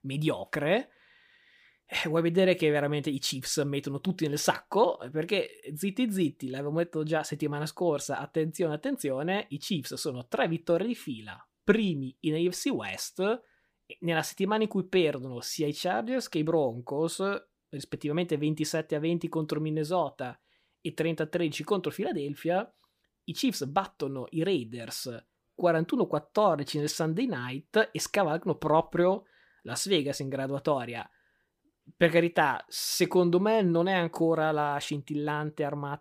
mediocre. Vuoi vedere che veramente i Chiefs mettono tutti nel sacco? Perché zitti zitti, l'avevo detto già settimana scorsa, attenzione, attenzione, i Chiefs sono tre vittorie di fila, primi in AFC West, nella settimana in cui perdono sia i Chargers che i Broncos, rispettivamente 27 a 20 contro Minnesota e 30 a 13 contro Philadelphia, i Chiefs battono i Raiders 41-14 nel Sunday Night e scavalcano proprio Las Vegas in graduatoria. Per carità, secondo me non è ancora la scintillante